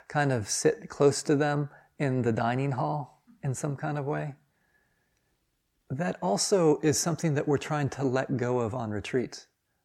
kind of sit close to them in the dining hall in some kind of way. That also is something that we're trying to let go of on retreat.